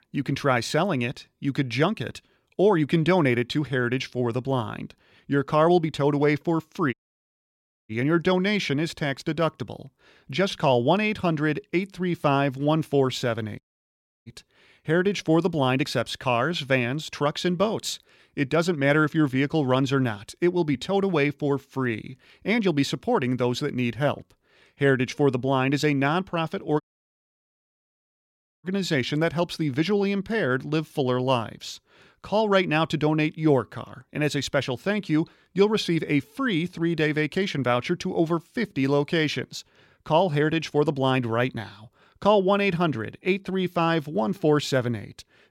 You can try selling it, you could junk it, or you can donate it to Heritage for the Blind. Your car will be towed away for free and your donation is tax deductible. Just call 1-800-835-1478. Heritage for the Blind accepts cars, vans, trucks and boats. It doesn't matter if your vehicle runs or not. It will be towed away for free and you'll be supporting those that need help. Heritage for the Blind is a nonprofit organization that helps the visually impaired live fuller lives. Call right now to donate your car, and as a special thank you, you'll receive a free three day vacation voucher to over 50 locations. Call Heritage for the Blind right now. Call 1 800 835 1478.